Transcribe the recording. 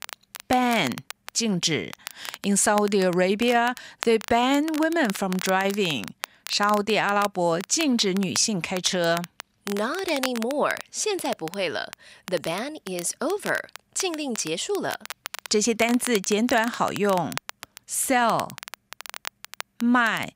ban 禁止 In Saudi Arabia, they ban women from driving 沙烏地阿拉伯禁止女性开车 not anymore 现在不会了 the ban is over 禁令结束了这些单字简短好用 sell my